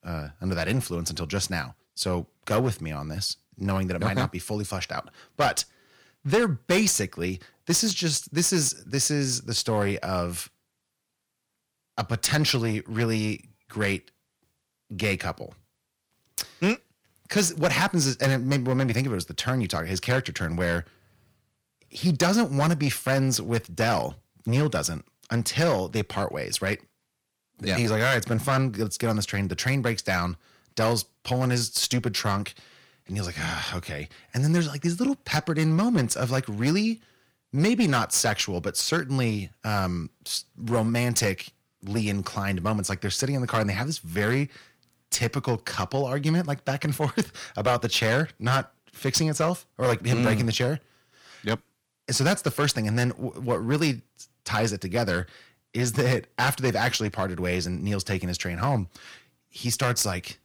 under that influence until just now so go with me on this knowing that it might okay. not be fully flushed out but they're basically this is just this is this is the story of a potentially really great gay couple. Because mm. what happens is, and it made, what made me think of it was the turn you talk, his character turn, where he doesn't want to be friends with Dell. Neil doesn't until they part ways, right? Yeah. he's like, all right, it's been fun. Let's get on this train. The train breaks down. Dell's pulling his stupid trunk, and he's like, ah, okay. And then there's like these little peppered in moments of like really maybe not sexual but certainly um, romantically inclined moments like they're sitting in the car and they have this very typical couple argument like back and forth about the chair not fixing itself or like mm. him breaking the chair yep so that's the first thing and then w- what really ties it together is that after they've actually parted ways and neil's taking his train home he starts like